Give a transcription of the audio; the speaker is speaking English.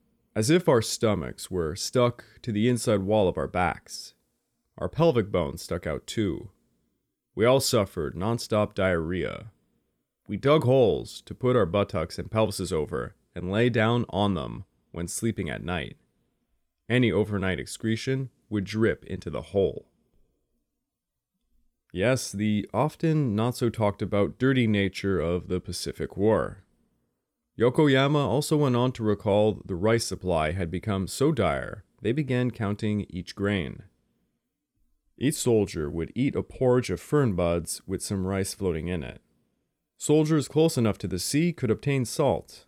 as if our stomachs were stuck to the inside wall of our backs. Our pelvic bones stuck out too. We all suffered non-stop diarrhea. We dug holes to put our buttocks and pelvises over and lay down on them when sleeping at night. Any overnight excretion would drip into the hole. Yes, the often not so talked about dirty nature of the Pacific War. Yokoyama also went on to recall the rice supply had become so dire they began counting each grain. Each soldier would eat a porridge of fern buds with some rice floating in it. Soldiers close enough to the sea could obtain salt.